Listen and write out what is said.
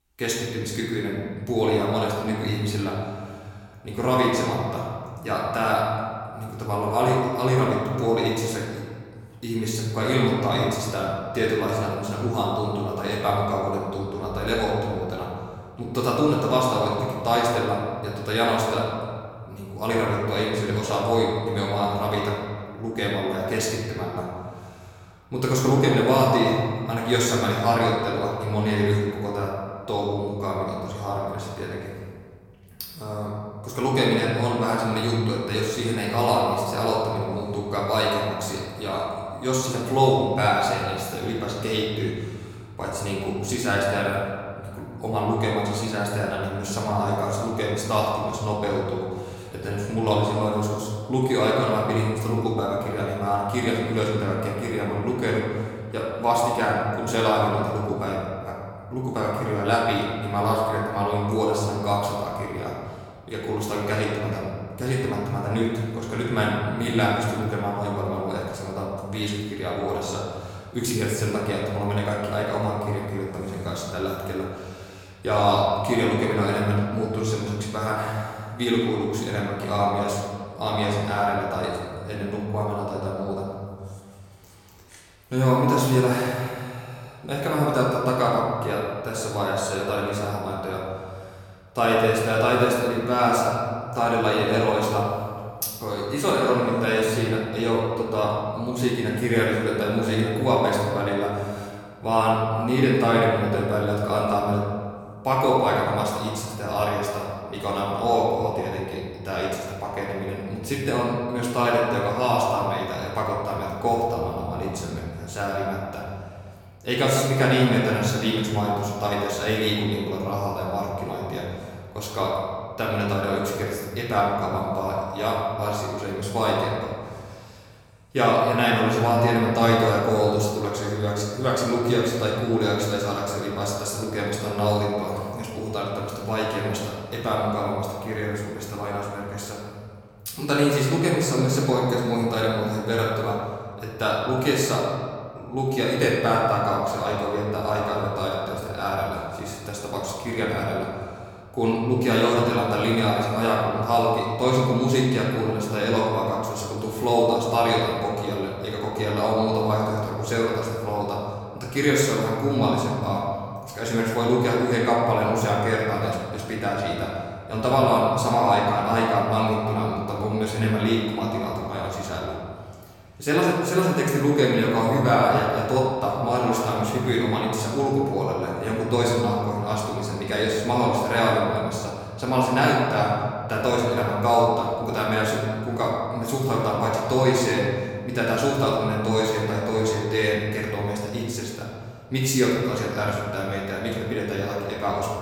keskittymiskykyinen puoli jää monesti nykyihmisellä niin kuin ravitsematta. Ja tämä niin tavallaan ali, aliravittu puoli itsessä ihmisessä, kuka ilmoittaa itsestään tietynlaisena uhantuntuna uhan tuntuna tai epämukavuuden tuntuna tai levottomuutena. Mutta tota tunnetta vastaan voi tietenkin taistella ja tota janosta niin aliravittua ihmisyyden osaa voi nimenomaan ravita lukemalla ja keskittymällä. Mutta koska lukeminen vaatii ainakin jossain määrin harjoittelua, niin moni ei ryhdy koko tämä touhuun mukaan, mikä on tosi harmillista tietenkin. Öö koska lukeminen on vähän semmoinen juttu, että jos siihen ei ala, niin se aloittaminen muuttuukaan vaikeammaksi. Ja jos siihen flowhun pääsee, niin se ylipäänsä kehittyy paitsi niin kuin niin kuin oman lukemansa sisäistäjänä, niin myös samaan aikaan se lukemistahti myös nopeutuu. Että mulla oli silloin joskus lukioaikoina, mä pidin semmoista lukupäiväkirjaa, mihin mä aina kirjasin ylös, mitä kaikkia kirjaa mä olin lukenut. Ja vastikään, kun selailin noita lukupäivä lukupäiväkirjoja läpi, niin mä laskin, että mä luin vuodessa noin 200 kirjaa. Ja käsittämättä, käsittämättömältä nyt, koska nyt mä en millään pysty lukemaan noin paljon, mä luen ehkä sanotaan 50 kirjaa vuodessa. Yksinkertaisesti sen takia, että mulla menee kaikki aika oman kirjan kirjoittamisen kanssa tällä hetkellä. Ja kirjan lukeminen on enemmän nyt muuttunut semmoiseksi vähän vilkuiluksi enemmänkin aamiais, aamiaisen äärellä tai ennen nukkua menoa tai jotain muuta. No joo, mitäs vielä? No ehkä vähän pitää ottaa takapakkia tässä vaiheessa, jotain lisähavaintoja taiteesta ja taiteesta ylipäänsä taidelajien eroista. Iso ero nimittäin ei ole siinä, ei ole tota, musiikin kirjallisuuden tai musiikin ja välillä, vaan niiden taidemuotojen välillä, jotka antaa meille pakopaikan omasta itsestä ja arjesta, mikä on aivan ok tietenkin tämä itsestä pakeneminen. Mutta sitten on myös taidetta, joka haastaa meitä ja pakottaa meidät kohtaamaan oman itsemme ihan säälimättä. Eikä ole siis mikään ihme, että näissä viimeksi mainitussa taiteessa ei liiku niin paljon rahaa tai markkinointia, koska tämmöinen taide on yksinkertaisesti epämukavampaa ja varsin usein myös vaikeampaa. Ja, ja näin ollen se vaatii enemmän taitoa ja koulutusta, tuleeko se hyväksi, hyväksi lukijaksi tai kuulijaksi tai saadakseen ylipäätään tästä lukemasta nautintoa, jos puhutaan nyt tämmöistä vaikeammasta, epämukavammasta kirjallisuudesta lainausmerkeissä. Mutta niin siis lukemissa on myös se poikkeus muihin taidemuotoihin verrattuna, että lukiessa lukija itse päättää, onko se aiko viettää aikaa niin äärellä, siis tässä tapauksessa kirjan äärellä, kun lukija johdatellaan tämän lineaarisen ajankulun halki, toisin kuin musiikkia kuunnellessa tai elokuvaa katsoessa, kun tuo flow taas tarjotaan kokijalle, eikä kokijalla ole muuta vaihtoehtoa kuin seurata sitä flowta, mutta kirjassa se on vähän kummallisempaa, koska esimerkiksi voi lukea yhden kappaleen usean kertaan, jos, pitää siitä. Ja on tavallaan samaan aikaan aikaan vangittuna, mutta on myös enemmän liikkumatilaa ton ajan sisällä. Sellaisen, sellaisen tekstin lukeminen, joka on hyvää ja, ja totta, mahdollistaa myös hypyyn oman itsensä ulkopuolelle ja jonkun toisen nahkoihin astumisen, mikä ei ole siis mahdollista reaalimaailmassa. Samalla se näyttää tämän toisen elämän kautta, kuinka me suhtaudutaan paitsi toiseen, mitä tämä suhtautuminen toiseen tai toiseen teen kertoo meistä itsestä. Miksi jotkut asiat ärsyttää meitä ja miksi me pidetään jotakin